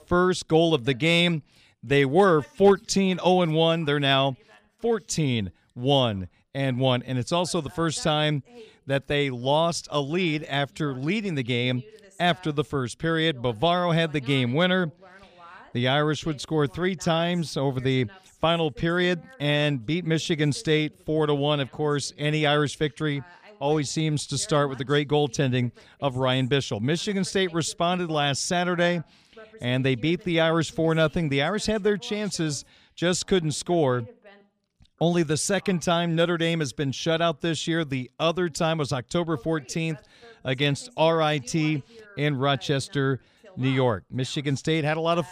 first goal of the game. They were 14 0 1. They're now 14 1 1. And it's also the first time that they lost a lead after leading the game after the first period. Bavaro had the game winner. The Irish would score three times over the final period and beat Michigan State four to one. Of course, any Irish victory always seems to start with the great goaltending of Ryan Bischel. Michigan State responded last Saturday, and they beat the Irish four 0 The Irish had their chances, just couldn't score. Only the second time Notre Dame has been shut out this year. The other time was October fourteenth against RIT in Rochester. New York. Michigan State had a lot of